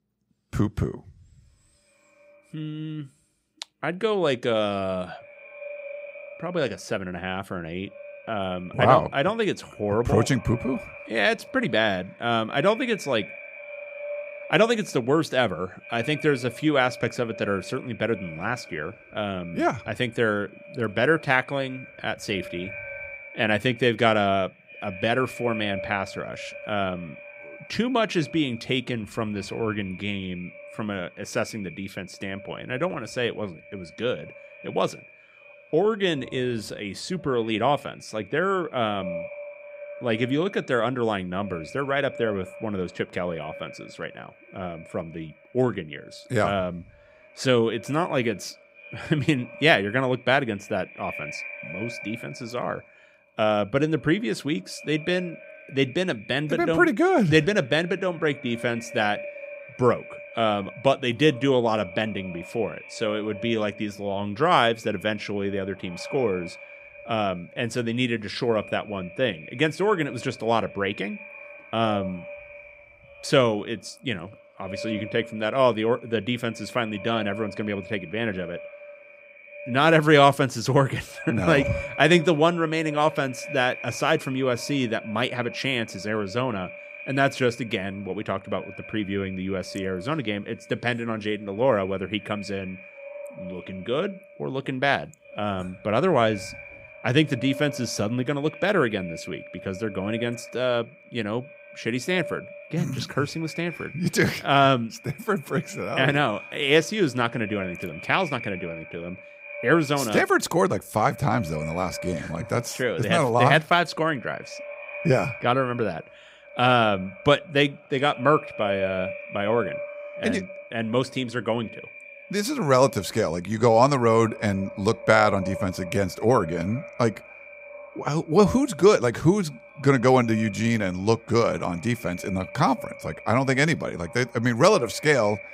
poo poo? Hmm. I'd go like a probably like a seven and a half or an eight. Um. Wow. I don't, I don't think it's horrible. Approaching poo-poo? Yeah, it's pretty bad. Um. I don't think it's like. I don't think it's the worst ever. I think there's a few aspects of it that are certainly better than last year. Um. Yeah. I think they're they're better tackling at safety, and I think they've got a a better four man pass rush. Um. Too much is being taken from this Oregon game. From a assessing the defense standpoint. And I don't want to say it wasn't it was good. It wasn't. Oregon is a super elite offense. Like they're um, like if you look at their underlying numbers, they're right up there with one of those Chip Kelly offenses right now, um, from the Oregon years. Yeah. Um, so it's not like it's I mean, yeah, you're gonna look bad against that offense. Most defenses are. Uh, but in the previous weeks, they'd been they'd been a bend but They've been don't, pretty good. they'd been a bend but don't break defense that broke. Um but they did do a lot of bending before it. So it would be like these long drives that eventually the other team scores. Um and so they needed to shore up that one thing. Against Oregon it was just a lot of breaking. Um so it's, you know, obviously you can take from that, oh, the or- the defense is finally done, everyone's going to be able to take advantage of it. Not every offense is Oregon. like I think the one remaining offense that aside from USC that might have a chance is Arizona. And that's just again what we talked about with the previewing the USC Arizona game. It's dependent on Jaden Delora whether he comes in looking good or looking bad. Um, but otherwise, I think the defense is suddenly gonna look better again this week because they're going against uh, you know, shitty Stanford. Again, just cursing with Stanford. you do um, Stanford freaks it up. I know. ASU is not gonna do anything to them. Cal's not gonna do anything to them. Arizona Stanford scored like five times though in the last game. Like that's true. They, had, not a lot? they had five scoring drives. Yeah. Gotta remember that. Um, but they they got murked by uh by Oregon, and and, you, and most teams are going to. This is a relative scale. Like you go on the road and look bad on defense against Oregon. Like, well, well who's good? Like, who's gonna go into Eugene and look good on defense in the conference? Like, I don't think anybody. Like, they, I mean, relative scale,